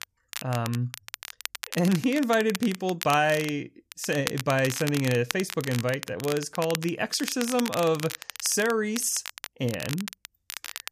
um and he invited people by say, by sending in a facebook invite that was called the exorcism of cerise anne